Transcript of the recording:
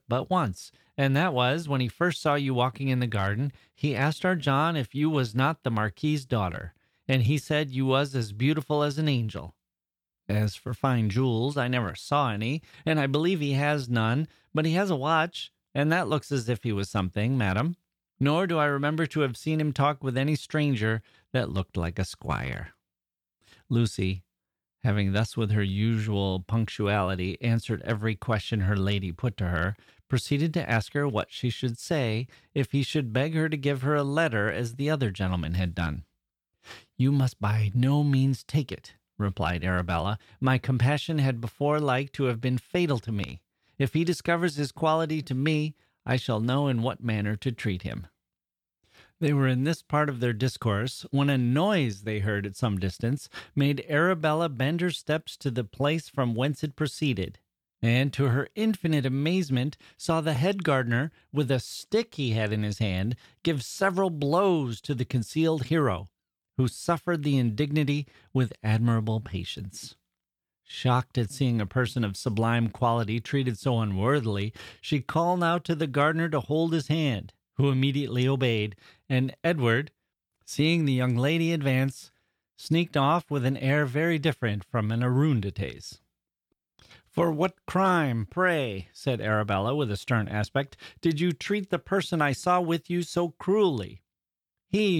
but once, and that was when he first saw you walking in the garden, he asked our john if you was not the marquis's daughter, and he said you was as beautiful as an angel. As for fine jewels, I never saw any, and I believe he has none, but he has a watch. And that looks as if he was something, madam; nor do I remember to have seen him talk with any stranger that looked like a squire. Lucy, having thus with her usual punctuality answered every question her lady put to her, proceeded to ask her what she should say if he should beg her to give her a letter as the other gentleman had done. You must by no means take it, replied Arabella, my compassion had before like to have been fatal to me. If he discovers his quality to me, I shall know in what manner to treat him. They were in this part of their discourse when a noise they heard at some distance made Arabella bend her steps to the place from whence it proceeded, and to her infinite amazement saw the head gardener, with a stick he had in his hand, give several blows to the concealed hero, who suffered the indignity with admirable patience shocked at seeing a person of sublime quality treated so unworthily she called now to the gardener to hold his hand who immediately obeyed and edward seeing the young lady advance sneaked off with an air very different from an taste. for what crime pray said arabella with a stern aspect did you treat the person i saw with you so cruelly he